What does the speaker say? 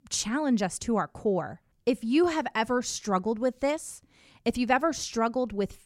challenge us to our core. If you have ever struggled with this, if you've ever struggled with